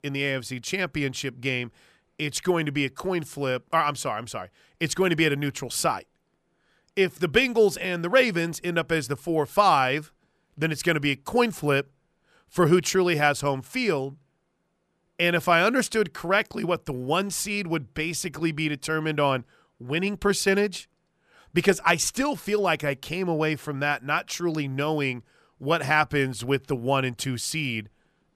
in the AFC Championship game, it's going to be a coin flip. Or I'm sorry, I'm sorry. It's going to be at a neutral site. If the Bengals and the Ravens end up as the 4 or 5, then it's going to be a coin flip for who truly has home field. And if I understood correctly, what the one seed would basically be determined on winning percentage, because I still feel like I came away from that, not truly knowing what happens with the one and two seed,